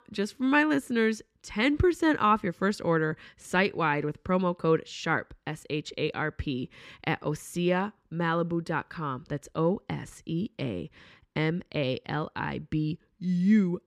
just for my listeners. 10% off your first order site-wide with promo code SHARP, S-H-A-R-P, at OseaMalibu.com. That's